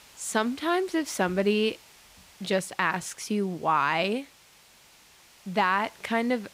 sometimes if somebody just asks you why that kind of